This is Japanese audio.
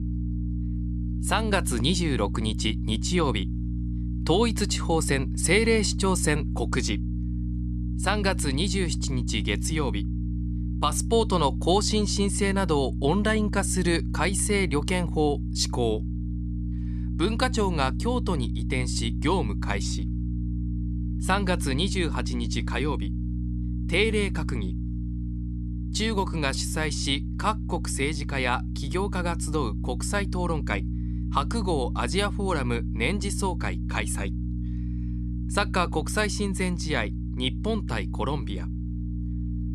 。3月26日日曜日、統一地方選政令市長選告示。3月27日月曜日、パスポートの更新申請などをオンライン化する改正旅券法施行。文化庁が京都に移転し業務開始。3月28日火曜日、定例閣議。中国が主催し各国政治家や起業家が集う国際討論会、白豪アジアフォーラム年次総会開催、サッカー国際親善試合、日本対コロンビア、